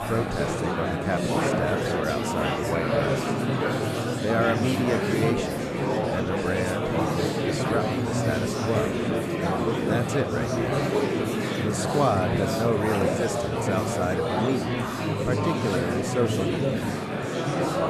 protesting on the Capitol steps or outside the White House. They are a media creation and a brand who won't disrupt the status quo. And that's it right there. The squad has no real existence outside of the media, particularly social media.